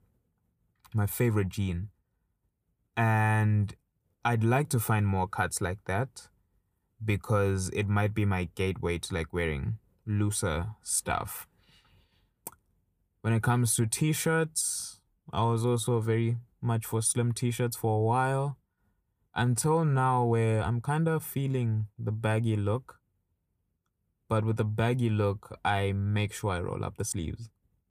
my favorite jean and I'd like to find more cuts like that because it might be my gateway to like wearing looser stuff. When it comes to t-shirts, I was also very much for slim t-shirts for a while until now where I'm kind of feeling the baggy look. But with the baggy look, I make sure I roll up the sleeves.